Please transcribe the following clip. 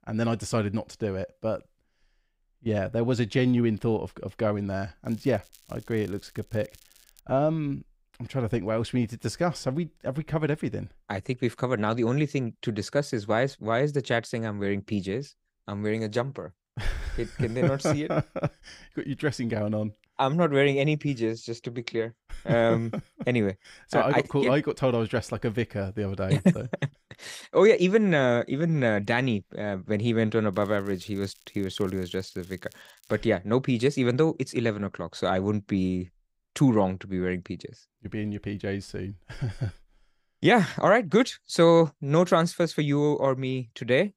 And then I decided not to do it, but yeah, there was a genuine thought of, of going there. And yeah, I agree it looks like a good pick. Um I'm trying to think what else we need to discuss. Have we have we covered everything? I think we've covered. Now the only thing to discuss is why is why is the chat saying I'm wearing PJs? I'm wearing a jumper. Can, can they not see it? you got your dressing going on. I'm not wearing any PJs, just to be clear. Um, anyway, so uh, I, got called, yeah. I got told I was dressed like a vicar the other day. So. oh yeah, even uh, even uh, Danny, uh, when he went on above average, he was he was told he was dressed as a vicar. But yeah, no PJs, even though it's eleven o'clock. So I wouldn't be too wrong to be wearing PJs. You'll be in your PJs soon. yeah all right good so no transfers for you or me today uh,